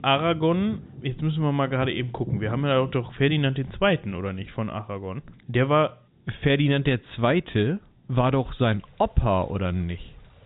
Aragon. Jetzt müssen wir mal gerade eben gucken. Wir haben ja doch Ferdinand II., oder nicht, von Aragon. Der war. Ferdinand II. war doch sein Opa, oder nicht?